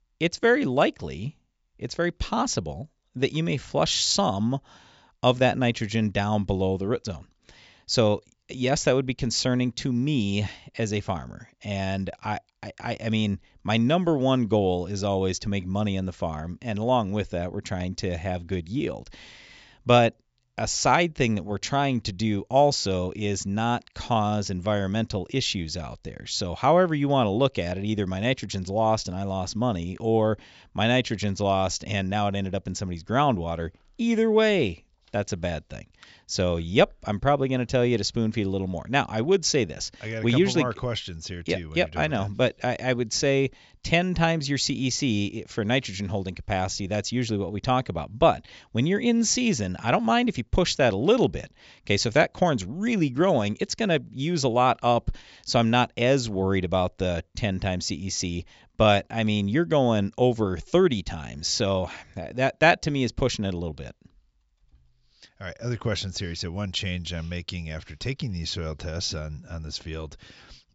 it's very likely, it's very possible that you may flush some of that nitrogen down below the root zone. So Yes, that would be concerning to me as a farmer. And I, I, I mean, my number one goal is always to make money on the farm. And along with that, we're trying to have good yield. But a side thing that we're trying to do also is not cause environmental issues out there. So, however you want to look at it, either my nitrogen's lost and I lost money, or my nitrogen's lost and now it ended up in somebody's groundwater, either way, that's a bad thing. So yep, I'm probably going to tell you to spoon feed a little more. Now I would say this: I got a we usually more questions here too. Yeah, yeah when you're doing I know, that. but I, I would say ten times your CEC for nitrogen holding capacity. That's usually what we talk about. But when you're in season, I don't mind if you push that a little bit. Okay, so if that corn's really growing, it's going to use a lot up. So I'm not as worried about the ten times CEC. But I mean, you're going over thirty times. So that that to me is pushing it a little bit all right other questions here so one change i'm making after taking these soil tests on, on this field